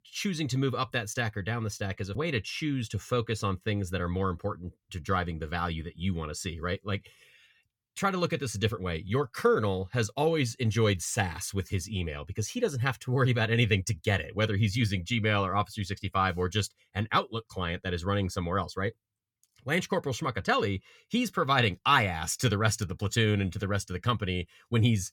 choosing to move up that stack or down the stack is a way to choose to focus on things that are more important to driving the value that you want to see, right? Like try to look at this a different way. Your kernel has always enjoyed SaaS with his email because he doesn't have to worry about anything to get it, whether he's using Gmail or Office 365 or just an Outlook client that is running somewhere else, right? Lance Corporal Schmuckatelli, he's providing IaaS to the rest of the platoon and to the rest of the company when he's